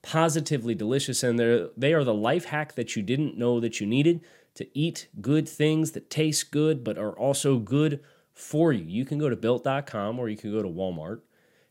positively delicious, and they are the life hack that you didn't know that you needed to eat good things that taste good but are also good for you. You can go to Built.com or you can go to Walmart.